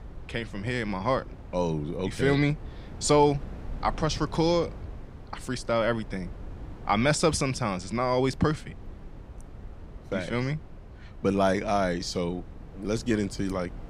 it came from here in my heart oh okay. you feel me so i press record i freestyle everything i mess up sometimes it's not always perfect Fact. you feel me but like all right so let's get into like